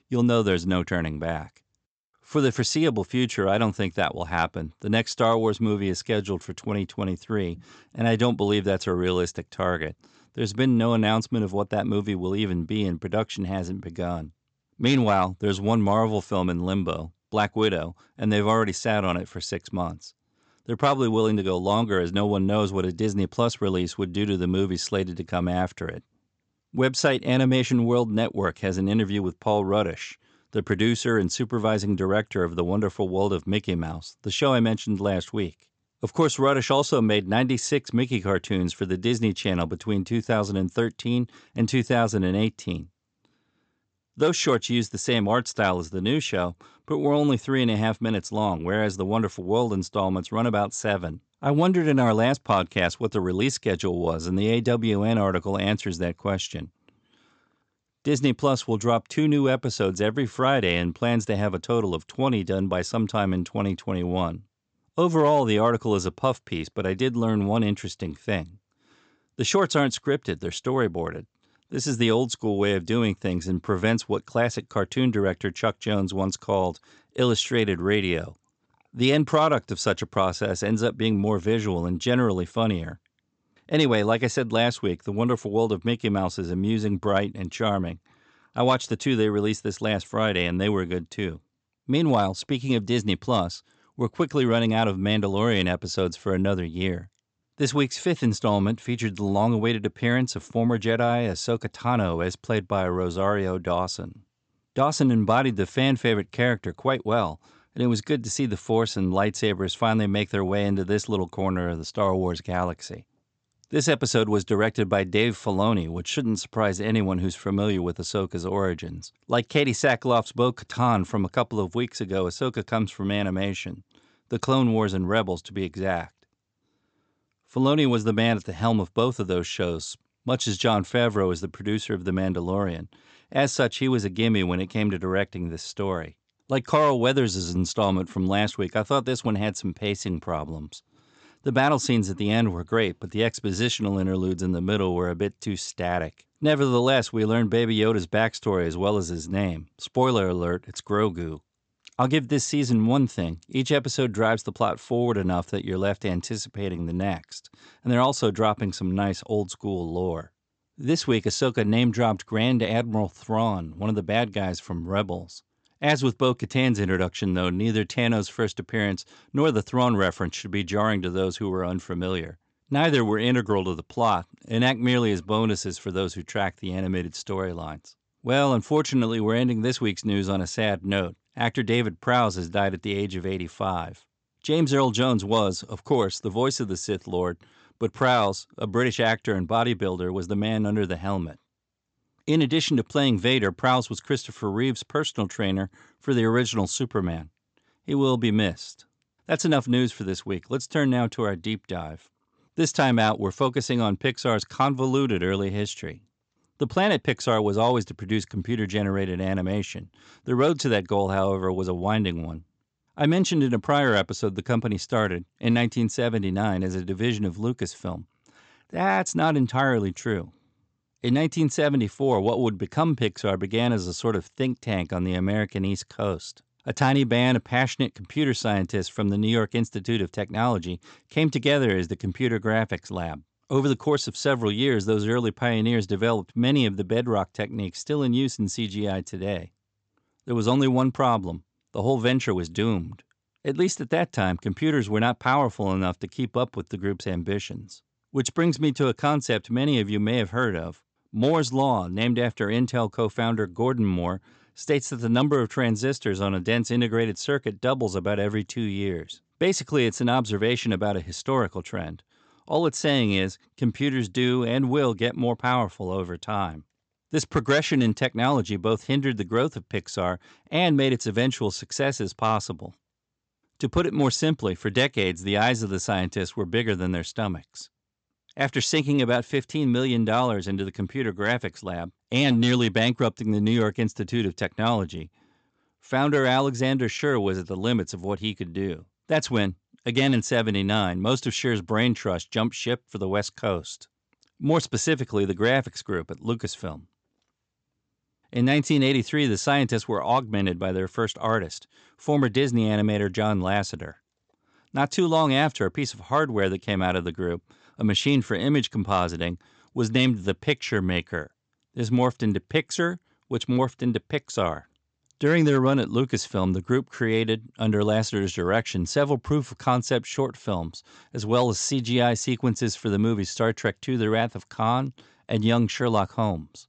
you'll know there's no turning back. For the foreseeable future, I don't think that will happen. The next Star Wars movie is scheduled for 2023, and I don't believe that's a realistic target. There's been no announcement of what that movie will even be, and production hasn't begun. Meanwhile, there's one Marvel film in limbo, Black Widow, and they've already sat on it for six months. They're probably willing to go longer as no one knows what a Disney Plus release would do to the movie slated to come after it. Website Animation World Network has an interview with Paul Ruddish, the producer and supervising director of The Wonderful World of Mickey Mouse, the show I mentioned last week. Of course, Ruddish also made 96 Mickey cartoons for the Disney Channel between 2013 and 2018. Those shorts use the same art style as the new show, but were only three and a half minutes long, whereas the Wonderful World installments run about seven. I wondered in our last podcast what the release schedule was and the AWN article answers that question. Disney Plus will drop two new episodes every Friday and plans to have a total of twenty done by sometime in twenty twenty one. Overall, the article is a puff piece, but I did learn one interesting thing. The shorts aren't scripted, they're storyboarded. This is the old school way of doing things and prevents what classic cartoon director Chuck Jones once called illustrated radio. The end product of such a process ends up being more visual and generally funnier. Anyway, like I said last week, The Wonderful World of Mickey Mouse is amusing, bright, and charming. I watched the two they released this last Friday, and they were good too. Meanwhile, speaking of Disney Plus, we're quickly running out of Mandalorian episodes for another year. This week's fifth installment featured the long awaited appearance of former Jedi Ahsoka Tano as played by Rosario Dawson. Dawson embodied the fan favorite character quite well, and it was good to see the Force and lightsabers finally make their way into this little corner of the Star Wars galaxy. This episode was directed by Dave Filoni, which shouldn't surprise anyone who's familiar with Ahsoka's origins. Like Katie Sakhaloff's Bo Katan from a couple of weeks ago, Ahsoka comes from animation, the Clone Wars and Rebels, to be exact. Filoni was the man at the helm of both of those shows, much as Jon Favreau is the producer of The Mandalorian. As such, he was a gimme when it came to directing this story. Like Carl Weathers' installment from last week, I thought this one had some pacing problems. The battle scenes at the end were great, but the expositional interludes in the middle were a bit too static. Nevertheless, we learned Baby Yoda's backstory as well as his name. Spoiler alert, it's Grogu. I'll give this season one thing each episode drives the plot forward enough that you're left anticipating the next, and they're also dropping some nice old school lore. This week, Ahsoka name dropped Grand Admiral Thrawn, one of the bad guys from Rebels. As with Bo Katan's introduction, though, neither Tano's first appearance nor the Thrawn reference should be jarring to those who were unfamiliar. Neither were integral to the plot, and act merely as bonuses for those who track the animated storylines. Well, unfortunately, we're ending this week's news on a sad note. Actor David Prowse has died at the age of 85. James Earl Jones was, of course, the voice of the Sith Lord, but Prowse, a British actor and bodybuilder, was the man under the helmet. In addition to playing Vader, Prowse was Christopher Reeve's personal trainer for the original Superman. He will be missed. That's enough news for this week. Let's turn now to our deep dive. This time out, we're focusing on Pixar's convoluted early history. The planet Pixar was always to produce computer-generated animation. The road to that goal, however, was a winding one. I mentioned in a prior episode the company started in 1979 as a division of Lucasfilm. That's not entirely true. In 1974, what would become Pixar began as a sort of think tank on the American East Coast. A tiny band of passionate computer scientists from the New York Institute of Technology came together as the Computer Graphics Lab. Over the course of several years, those early pioneers developed many of the bedrock techniques still in use in CGI today. There was only one problem the whole venture was doomed. At least at that time, computers were not powerful enough to keep up with the group's ambitions. Which brings me to a concept many of you may have heard of. Moore's Law, named after Intel co founder Gordon Moore, states that the number of transistors on a dense integrated circuit doubles about every two years. Basically, it's an observation about a historical trend. All it's saying is, computers do and will get more powerful over time. This progression in technology both hindered the growth of Pixar and made its eventual successes possible. To put it more simply, for decades the eyes of the scientists were bigger than their stomachs. After sinking about $15 million into the Computer Graphics Lab and nearly bankrupting the New York Institute of Technology, founder Alexander Schur was at the limits of what he could do. That's when, Again in 79, most of Shear's brain trust jumped ship for the West Coast, more specifically the graphics group at Lucasfilm. In 1983, the scientists were augmented by their first artist, former Disney animator John Lasseter. Not too long after, a piece of hardware that came out of the group, a machine for image compositing, was named the Picture Maker. This morphed into Pixar, which morphed into Pixar. During their run at Lucasfilm, the group created, under Lasseter's direction, several proof of concept short films, as well as CGI sequences for the movies Star Trek II The Wrath of Khan and Young Sherlock Holmes.